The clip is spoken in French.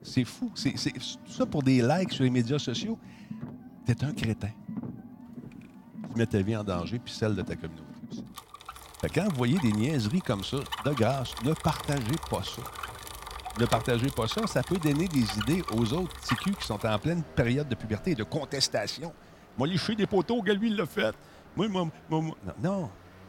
C'est fou. C'est, c'est, tout ça pour des likes sur les médias sociaux. Tu es un crétin. Tu mets ta vie en danger, puis celle de ta communauté aussi. Fait que quand vous voyez des niaiseries comme ça, de grâce, ne partagez pas ça. Ne partagez pas ça. Ça peut donner des idées aux autres TQ qui sont en pleine période de puberté et de contestation. Moi, j'ai je des poteaux, lui, il le fait. Moi, moi, moi, moi. Non, non.